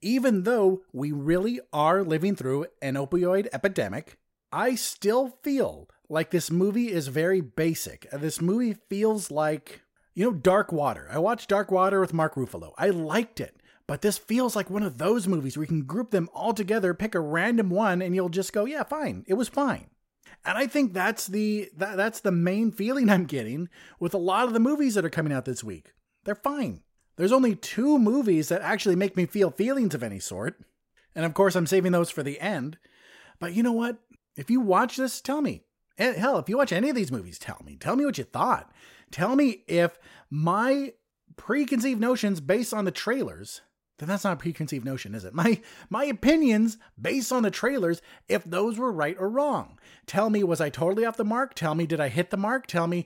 even though we really are living through an opioid epidemic, I still feel like this movie is very basic. This movie feels like, you know, Dark Water. I watched Dark Water with Mark Ruffalo. I liked it. But this feels like one of those movies where you can group them all together, pick a random one, and you'll just go, yeah, fine. It was fine. And I think that's the that, that's the main feeling I'm getting with a lot of the movies that are coming out this week. They're fine. There's only two movies that actually make me feel feelings of any sort. And of course, I'm saving those for the end. But you know what? If you watch this, tell me, hell, if you watch any of these movies, tell me. tell me what you thought. Tell me if my preconceived notions based on the trailers, that's not a preconceived notion, is it? My, my opinions, based on the trailers, if those were right or wrong. Tell me, was I totally off the mark? Tell me, did I hit the mark? Tell me,